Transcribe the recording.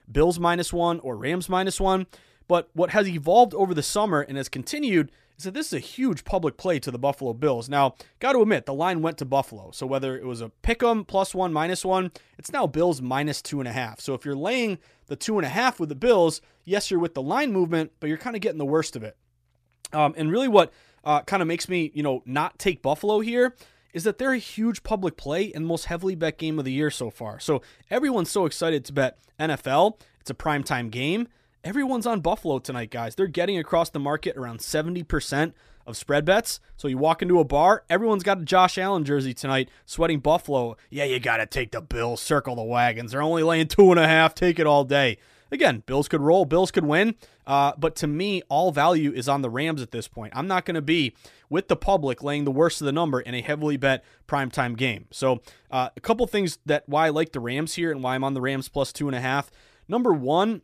Bills minus one or Rams minus one but what has evolved over the summer and has continued is that this is a huge public play to the buffalo bills now got to admit the line went to buffalo so whether it was a pick 'em plus one minus one it's now bills minus two and a half so if you're laying the two and a half with the bills yes you're with the line movement but you're kind of getting the worst of it um, and really what uh, kind of makes me you know not take buffalo here is that they're a huge public play and most heavily bet game of the year so far so everyone's so excited to bet nfl it's a primetime game Everyone's on Buffalo tonight, guys. They're getting across the market around 70% of spread bets. So you walk into a bar, everyone's got a Josh Allen jersey tonight, sweating Buffalo. Yeah, you got to take the Bills, circle the wagons. They're only laying two and a half, take it all day. Again, Bills could roll, Bills could win. Uh, but to me, all value is on the Rams at this point. I'm not going to be with the public laying the worst of the number in a heavily bet primetime game. So uh, a couple things that why I like the Rams here and why I'm on the Rams plus two and a half. Number one,